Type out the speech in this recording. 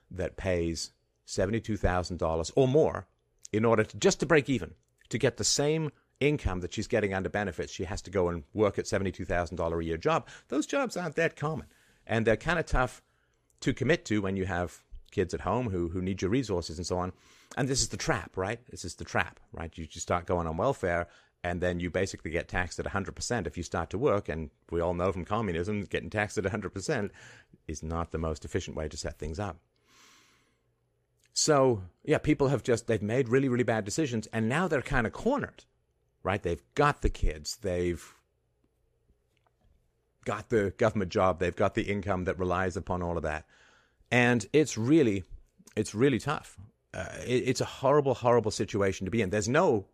that pays $72,000 or more in order to just to break even to get the same income that she's getting under benefits. She has to go and work at $72,000 a year job. Those jobs aren't that common and they're kind of tough to commit to when you have kids at home who, who need your resources and so on. and this is the trap, right? this is the trap, right? You, you start going on welfare and then you basically get taxed at 100% if you start to work. and we all know from communism, getting taxed at 100% is not the most efficient way to set things up. so, yeah, people have just, they've made really, really bad decisions. and now they're kind of cornered, right? they've got the kids, they've got the government job, they've got the income that relies upon all of that and it's really it's really tough uh, it, it's a horrible horrible situation to be in there's no